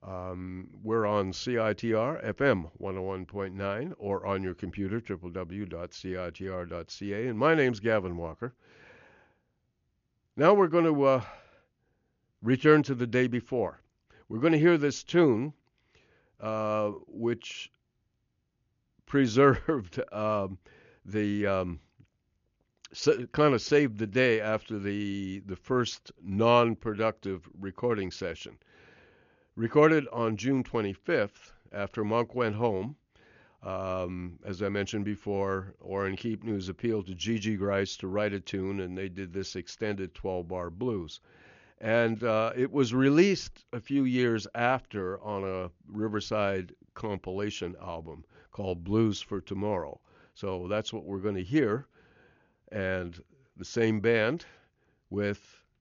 we're on CITR FM 101.9 or on your computer, www.citr.ca. And my name's Gavin Walker. Now we're going to uh, return to the day before. We're going to hear this tune, uh, which Preserved um, the um, so kind of saved the day after the, the first non productive recording session. Recorded on June 25th, after Monk went home, um, as I mentioned before, Orin Keep Keepnews appealed to Gigi Grice to write a tune, and they did this extended 12 bar blues. And uh, it was released a few years after on a Riverside compilation album. Called Blues for Tomorrow. So that's what we're going to hear. And the same band with,